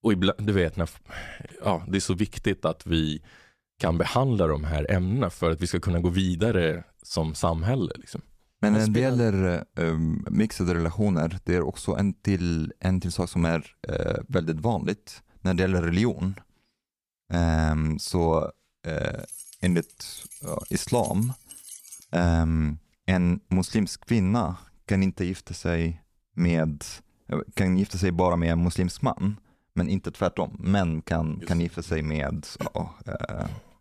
och ibland, du vet, när, ja, det är så viktigt att vi kan behandla de här ämnena för att vi ska kunna gå vidare som samhälle. Liksom. Men när det gäller äh, mixade relationer, det är också en till, en till sak som är äh, väldigt vanligt när det gäller religion. Um, så uh, enligt uh, islam um, en muslimsk kvinna kan inte gifta sig med, uh, kan gifta sig bara med en muslimsk man. Men inte tvärtom. Män kan, kan gifta sig med uh,